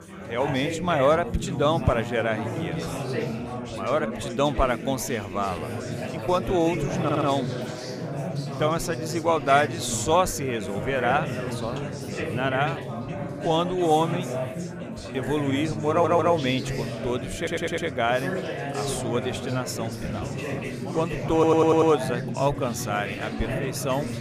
realmente maior aptidão para gerar riqueza. Maior aptidão para conservá-la, enquanto outros não. Então, essa desigualdade só se resolverá, ela só terminará, quando o homem evoluir moralmente, quando todos chegarem à sua destinação final. Quando todos alcançarem a perfeição,